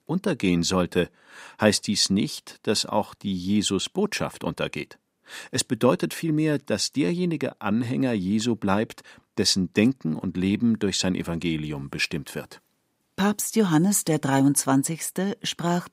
untergehen sollte, heißt dies nicht, dass auch die Jesus-Botschaft untergeht. Es bedeutet vielmehr, dass derjenige Anhänger Jesu bleibt, dessen Denken und Leben durch sein Evangelium bestimmt wird. Papst Johannes der 23. sprach